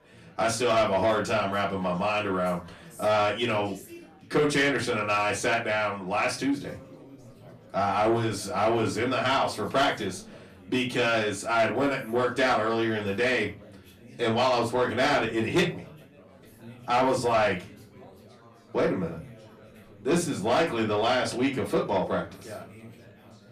I still have a hard time wrapping my mind around. Uh, you know, Coach Anderson and I sat down last Tuesday. I, I was I was in the house for practice because I had went and worked out earlier in the day. And while I was working out, it, it hit me. I was like, "Wait a minute, this is likely the last week of football practice." Yeah,